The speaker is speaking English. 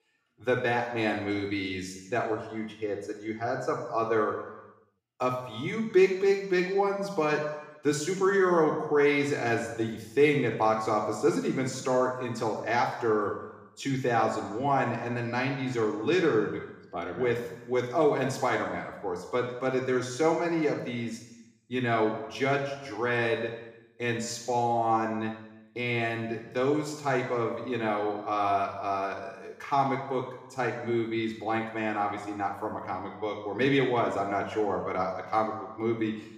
the batman movies that were huge hits and you had some other a few big big big ones but the superhero craze as the thing at box office doesn't even start until after 2001 and the 90s are littered Spider-Man. with with oh and spider-man of course but but there's so many of these you know judge dread and spawn and those type of, you know, uh, uh, comic book type movies, Blank Man, obviously not from a comic book, or maybe it was, I'm not sure, but a, a comic book movie,